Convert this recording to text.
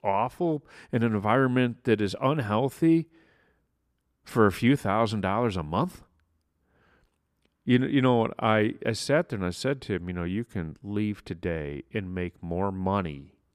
awful in an environment that is unhealthy for a few thousand dollars a month you know you what know, I, I sat there and i said to him you know you can leave today and make more money